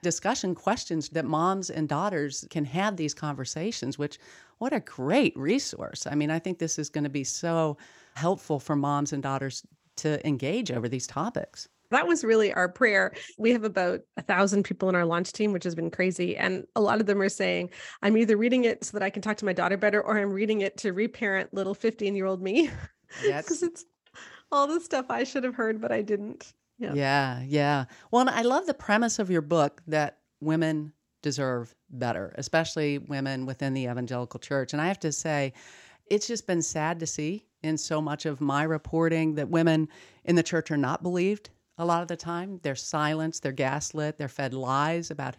discussion questions that moms and daughters can have these conversations which what a great resource i mean i think this is going to be so helpful for moms and daughters to engage over these topics that was really our prayer. We have about a thousand people in our launch team, which has been crazy. And a lot of them are saying, I'm either reading it so that I can talk to my daughter better, or I'm reading it to reparent little 15 year old me. yes. Because it's all the stuff I should have heard, but I didn't. Yeah. yeah, yeah. Well, I love the premise of your book that women deserve better, especially women within the evangelical church. And I have to say, it's just been sad to see in so much of my reporting that women in the church are not believed. A lot of the time, they're silenced, they're gaslit, they're fed lies about